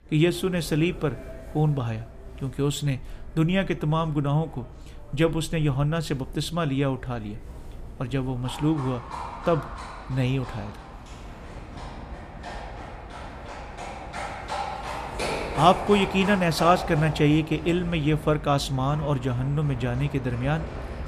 کہ یسو نے سلیب پر خون بہایا کیونکہ اس نے دنیا کے تمام گناہوں کو جب اس نے یومنا سے بپتسمہ لیا اٹھا لیا اور جب وہ مصلوب ہوا تب نہیں اٹھایا تھا آپ کو یقیناً احساس کرنا چاہیے کہ علم میں یہ فرق آسمان اور جہنم میں جانے کے درمیان